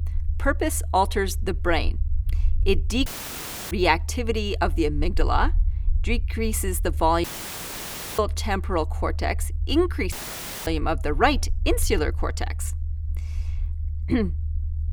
Purpose alters the brain. It decreases reactivity of the amygdala, decreases the volume medial temporal cortex, increases volume of the right insular cortex.